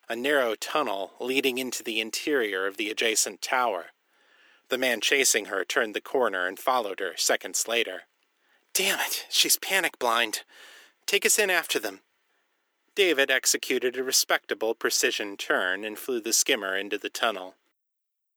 a narrow tunnel leading into the interior of the adjacent tower. The man chasing her turned the corner and followed her seconds later. Damn it, she's panic blind. Take us in after them." David executed a respectable precision turn and flew the skimmer into the tunnel.